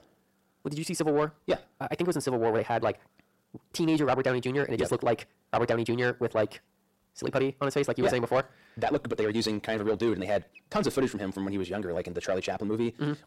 what did you see? Civil War. Yeah, I, I think it was in Civil War where they had like teenager Robert Downey Jr. and it yep. just looked like Robert Downey Jr. with like silly putty on his face, like you were yeah. saying before. That looked, but they were using kind of a real dude, and they had tons of footage from him from when he was younger, like in the Charlie Chaplin movie mm-hmm.